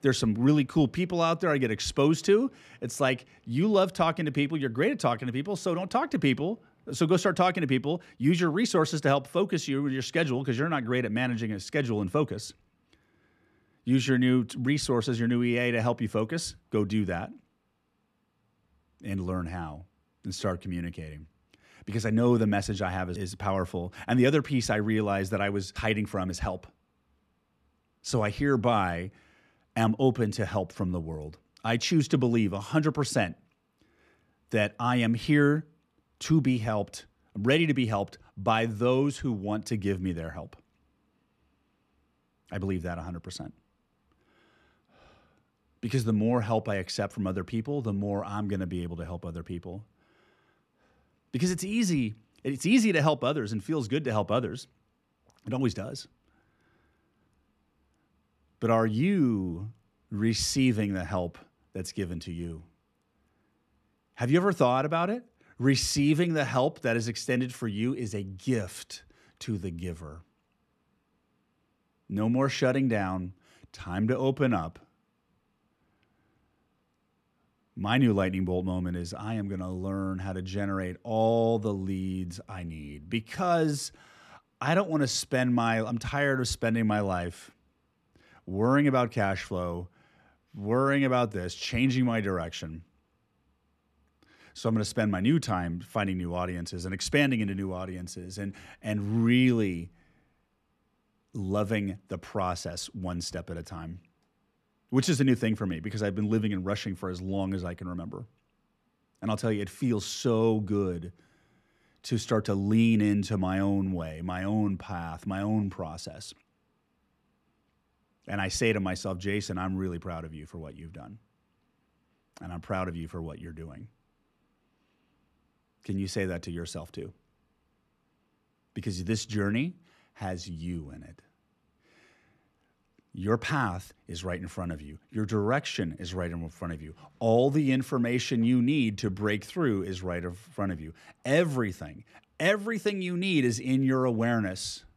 There's some really cool people out there I get exposed to. It's like you love talking to people. You're great at talking to people. So don't talk to people. So go start talking to people. Use your resources to help focus you with your schedule because you're not great at managing a schedule and focus. Use your new t- resources, your new EA to help you focus. Go do that and learn how and start communicating. Because I know the message I have is, is powerful. And the other piece I realized that I was hiding from is help. So I hereby am open to help from the world. I choose to believe 100% that I am here to be helped, ready to be helped by those who want to give me their help. I believe that 100%. Because the more help I accept from other people, the more I'm gonna be able to help other people because it's easy it's easy to help others and feels good to help others it always does but are you receiving the help that's given to you have you ever thought about it receiving the help that is extended for you is a gift to the giver no more shutting down time to open up my new lightning bolt moment is i am going to learn how to generate all the leads i need because i don't want to spend my i'm tired of spending my life worrying about cash flow worrying about this changing my direction so i'm going to spend my new time finding new audiences and expanding into new audiences and and really loving the process one step at a time which is a new thing for me because I've been living and rushing for as long as I can remember. And I'll tell you, it feels so good to start to lean into my own way, my own path, my own process. And I say to myself, Jason, I'm really proud of you for what you've done. And I'm proud of you for what you're doing. Can you say that to yourself too? Because this journey has you in it. Your path is right in front of you. Your direction is right in front of you. All the information you need to break through is right in front of you. Everything, everything you need is in your awareness.